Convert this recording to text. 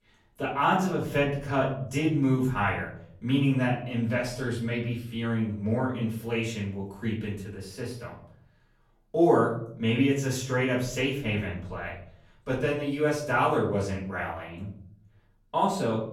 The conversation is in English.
the odds of a fed cut did move higher meaning that investors may be fearing more inflation will creep into the system or Maybe it's a straight up safe haven play, but then the US dollar wasn't rallying. Also,